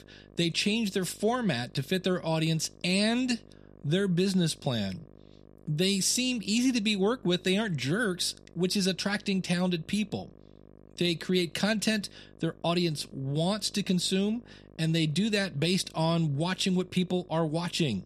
They change their format to fit their audience and their business plan. They seem easy to be worked with. They aren't jerks, which is attracting talented people. They create content their audience wants to consume and they do that based on watching what people are watching.